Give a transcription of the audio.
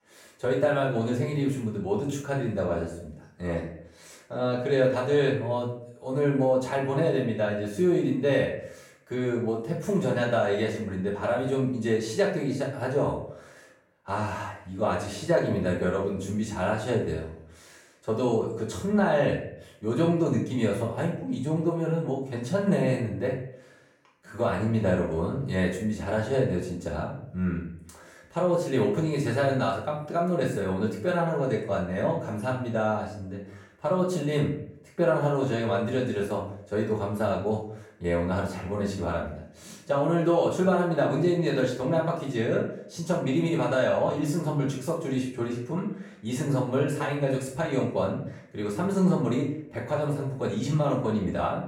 저희 딸 말고 오늘 생일이 신 분들 모두 축하드린다고 하셨습니다. 예. 아, 그래요. 다들, 어, 오늘 뭐잘 보내야 됩니다. 이제 수요일인데, 그뭐 태풍 전야다 얘기하시는 분인데 바람이 좀 이제 시작되기 시작하죠. 아, 이거 아직 시작입니다. 그러니까 여러분 준비 잘 하셔야 돼요. 저도 그 첫날 요 정도 느낌이어서, 아이 뭐이 정도면은 뭐 괜찮네 했는데 그거 아닙니다. 여러분. 예, 준비 잘 하셔야 돼요. 진짜. 음. 8557님 오프닝에 제 사연 나와서 깜, 깜놀했어요. 깜 오늘 특별한 하루가 될것 같네요. 감사합니다. 하시는데. 8557님 특별한 하루 저희가 만들어 드려서 저희도 감사하고 예 오늘 하루 잘 보내시기 바랍니다. 자 오늘도 출발합니다. 문제 있는 8시 동네 한 바퀴즈 신청 미리미리 받아요. 1승 선물 즉석조리식품, 2승 선물 4인 가족 스파 이용권 그리고 3승 선물이 백화점 상품권 20만원권입니다.